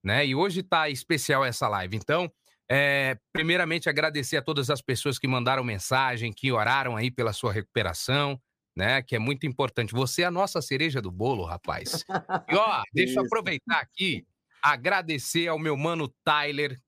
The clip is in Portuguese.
né? E hoje tá especial essa live. Então, é, primeiramente agradecer a todas as pessoas que mandaram mensagem, que oraram aí pela sua recuperação, né? Que é muito importante. Você é a nossa cereja do bolo, rapaz. E ó, deixa eu aproveitar aqui, agradecer ao meu mano Tyler,